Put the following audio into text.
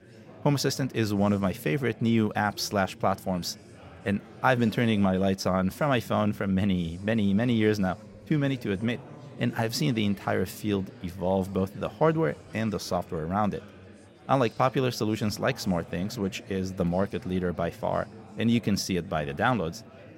Home Assistant is one of my favorite new apps platforms. And I've been turning my lights on from my phone for many, many, many years now. Too many to admit. And I've seen the entire field evolve, both the hardware and the software around it. Unlike popular solutions like SmartThings, which is the market leader by far, and you can see it by the downloads,